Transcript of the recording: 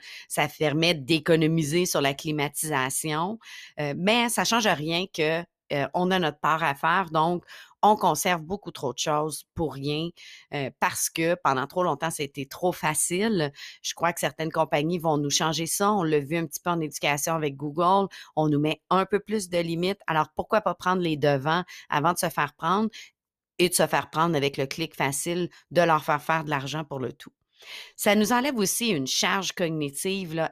ça permet d'économiser sur la climatisation. Euh, mais ça change rien que euh, on a notre part à faire, donc on conserve beaucoup trop de choses pour rien euh, parce que pendant trop longtemps c'était trop facile. Je crois que certaines compagnies vont nous changer ça. On l'a vu un petit peu en éducation avec Google. On nous met un peu plus de limites. Alors pourquoi pas prendre les devants avant de se faire prendre et de se faire prendre avec le clic facile de leur faire faire de l'argent pour le tout. Ça nous enlève aussi une charge cognitive là,